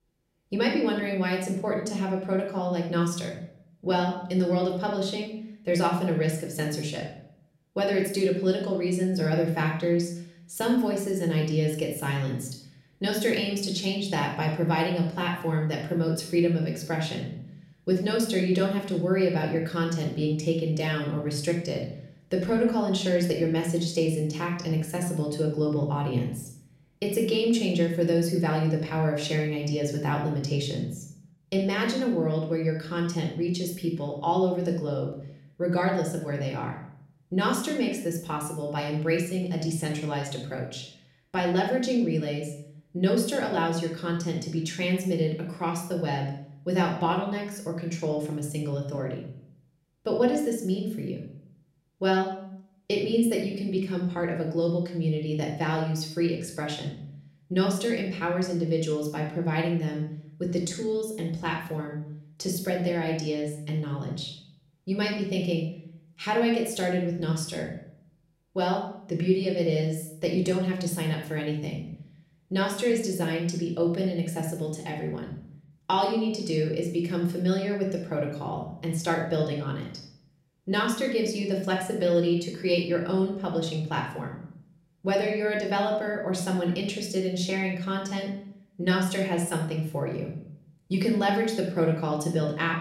You might be wondering why it's important to have a protocol like Nostr well in the world of publishing there's often a risk of censorship whether it's due to political reasons or other factors some voices and ideas get silenced noster aims to change that by providing a platform that promotes freedom of expression with noster you don't have to worry about your content being taken down or restricted the protocol ensures that your message stays intact and accessible to a global audience it's a game changer for those who value the power of sharing ideas without limitations imagine a world where your content reaches people all over the globe regardless of where they are noster makes this possible by embracing a decentralized approach by leveraging relays noster allows your content to be transmitted across the web without bottlenecks or control from a single authority but what does this mean for you well it means that you can become part of a global community that values free expression noster empowers individuals by providing them with the tools and platform to spread their ideas and knowledge. You might be thinking, how do I get started with Nostr? Well, the beauty of it is that you don't have to sign up for anything. Nostr is designed to be open and accessible to everyone. All you need to do is become familiar with the protocol and start building on it. Nostr gives you the flexibility to create your own publishing platform. Whether you're a developer or someone interested in sharing content, noster has something for you you can leverage the protocol to build